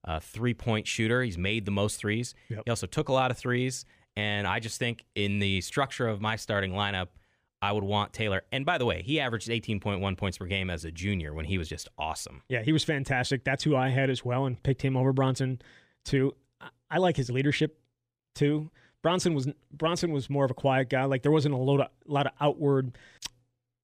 uh, three-point shooter. He's made the most threes. Yep. He also took a lot of threes, and I just think in the structure of my starting lineup, I would want Taylor. And by the way, he averaged 18.1 points per game as a junior when he was just awesome. Yeah, he was fantastic. That's who I had as well, and picked him over Bronson too. I like his leadership too. Bronson was Bronson was more of a quiet guy. Like there wasn't a, load of, a lot of outward.